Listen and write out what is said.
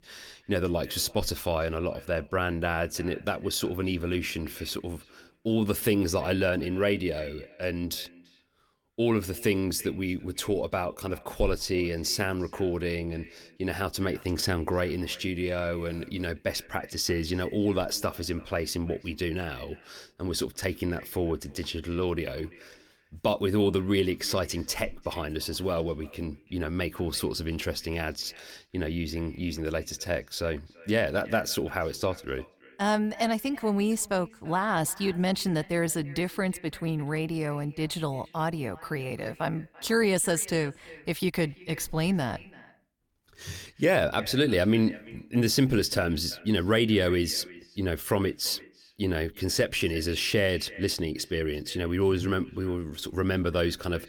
you know, the likes of Spotify and a lot of their brand ads, and it, that was sort of an evolution for sort of all the things that I learned in radio and all of the things that we were taught about kind of quality and sound recording and you know how to make things sound great in the studio and you know best practices, you know, all that stuff is in place in what we do now, and we're sort of taking that forward to digital audio but with all the really exciting tech behind us as well where we can you know make all sorts of interesting ads you know using using the latest tech so yeah that that's sort of how it started really um and i think when we spoke last you'd mentioned that there is a difference between radio and digital audio creative i'm curious as to if you could explain that yeah absolutely i mean in the simplest terms you know radio is you know from its you know, conception is a shared listening experience. You know, we always remember we will remember those kind of